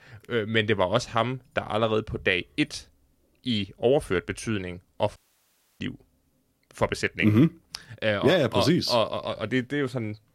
øh, men det var også ham der allerede på dag 1 i overført betydning ofrede liv for besætningen. Mm-hmm. Og, ja ja præcis. Og, og, og, og, og det det, er jo sådan,